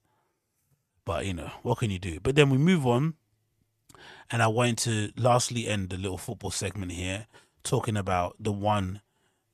but you know what can you do but then we move on and i want to lastly end the little football segment here talking about the one